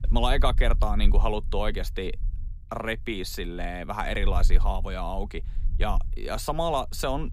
Et me ollaan eka kertaa niin haluttu oikeasti repii silleen vähän erilaisia haavoja auki. Ja, ja samalla se on